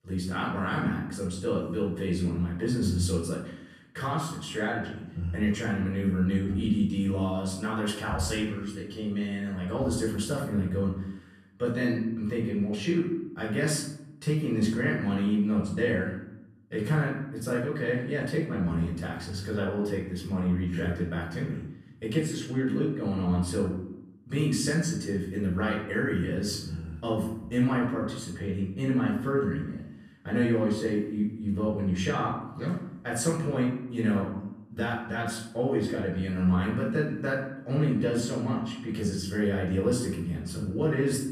least I'm where I'm at because I'm still at build phase in one of my businesses. Mm -hmm. So it's like constant strategy. Mm -hmm. And you're trying to maneuver new EDD laws. Now there's Cal Savers that came in and like all this different stuff. And you're like going, but then I'm thinking, well, shoot, I guess taking this grant money, even though it's there, it kind of, it's like, okay, yeah, take my money in taxes Mm -hmm. because I will take this money redirected back to me. It gets this weird loop going on. So, being sensitive in the right areas mm-hmm. of am I participating? Am I furthering it? I know you always say you you vote when you shop. Yeah. At some point, you know that that's always got to be in our mind. But then that only does so much because it's very idealistic again. So, what is